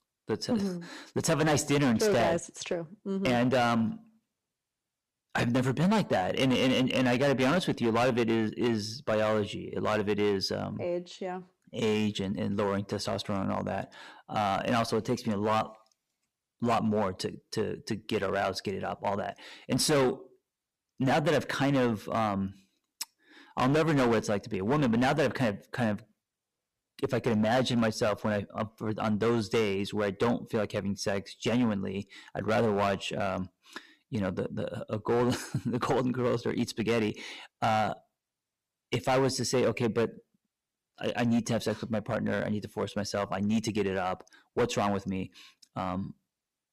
let's have, mm-hmm. let's have a nice dinner it's instead yes it's true mm-hmm. and um I've never been like that. And and and, and I got to be honest with you, a lot of it is is biology. A lot of it is um, age, yeah. Age and, and lowering testosterone and all that. Uh and also it takes me a lot lot more to to to get aroused, get it up, all that. And so now that I've kind of um I'll never know what it's like to be a woman, but now that I've kind of kind of if I could imagine myself when I on those days where I don't feel like having sex genuinely, I'd rather watch um you know the the a golden the golden girls or eat spaghetti. Uh, if I was to say okay, but I, I need to have sex with my partner. I need to force myself. I need to get it up. What's wrong with me? Um,